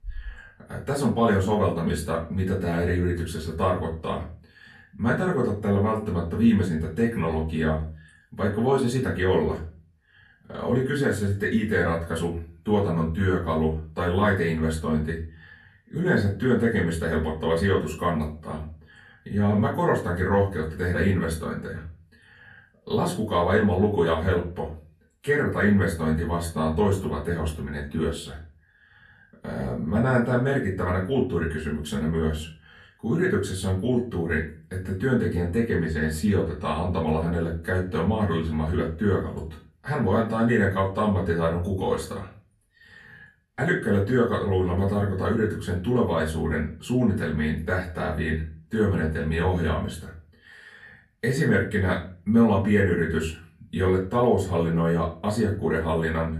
Tässä on paljon soveltamista, mitä tämä eri yrityksessä tarkoittaa. Mä en tarkoita tällä välttämättä viimeisintä teknologiaa, vaikka voi se sitäkin olla. Oli kyseessä sitten IT-ratkaisu, tuotannon työkalu tai laiteinvestointi. Yleensä työn tekemistä helpottava sijoitus kannattaa. Ja mä korostankin rohkeutta tehdä investointeja. Laskukaava ilman lukuja on helppo. Kerta investointi vastaan toistuva tehostuminen työssä. Mä näen tämän merkittävänä kulttuurikysymyksenä myös. Kun yrityksessä on kulttuuri, että työntekijän tekemiseen sijoitetaan antamalla hänelle käyttöön mahdollisimman hyvät työkalut, hän voi antaa niiden kautta ammattitaidon kukoistaa. Älykkäillä työkaluilla mä tarkoitan yrityksen tulevaisuuden suunnitelmiin tähtääviin työmenetelmiin ohjaamista. Esimerkkinä me ollaan pienyritys, jolle taloushallinnon ja asiakkuudenhallinnan